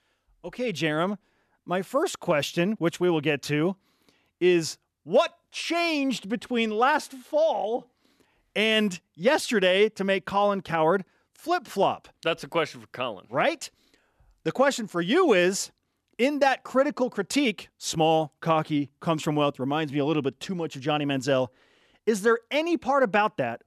Okay, Jerem, my first question, which we will get to, is what changed between last fall and yesterday to make Colin Coward flip-flop? That's a question for Colin. Right? The question for you is, in that critical critique, small, cocky, comes from wealth, reminds me a little bit too much of Johnny Manziel. Is there any part about that,